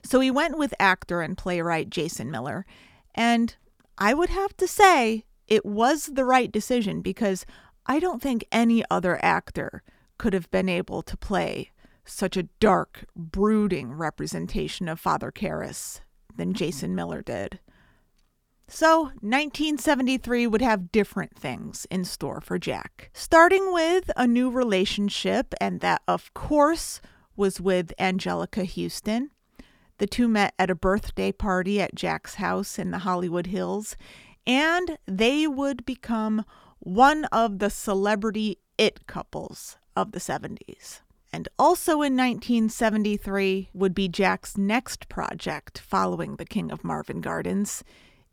So he went with actor and playwright Jason Miller. And I would have to say it was the right decision because I don't think any other actor could have been able to play such a dark, brooding representation of Father Karras than mm-hmm. Jason Miller did. So, 1973 would have different things in store for Jack, starting with a new relationship, and that, of course, was with Angelica Houston. The two met at a birthday party at Jack's house in the Hollywood Hills, and they would become one of the celebrity it couples of the 70s. And also in 1973 would be Jack's next project following The King of Marvin Gardens